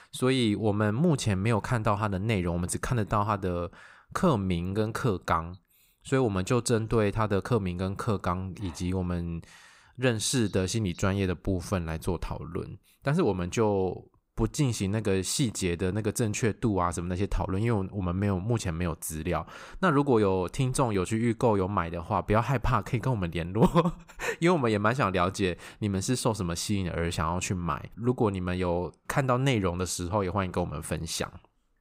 所以我们目前没有看到他的内容，我们只看得到他的课名跟课纲，所以我们就针对他的课名跟课纲以及我们认识的心理专业的部分来做讨论，但是我们就。不进行那个细节的那个正确度啊什么那些讨论，因为我们没有目前没有资料。那如果有听众有去预购有买的话，不要害怕，可以跟我们联络，因为我们也蛮想了解你们是受什么吸引而想要去买。如果你们有看到内容的时候，也欢迎跟我们分享